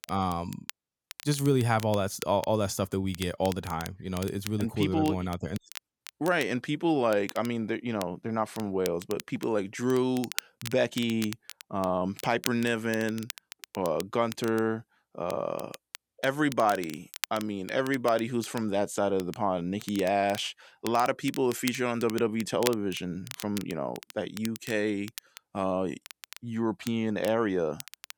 um just really have all that all, all that stuff that we get all the time you know it's really cool people that going out there and- Right, and people like—I mean, they're, you know—they're not from Wales, but people like Drew, Becky, um, Piper Niven, uh, Gunter, uh, everybody. I mean, everybody who's from that side of the pond. Nikki Ash, a lot of people are featured on WWE television from you know that UK uh, European area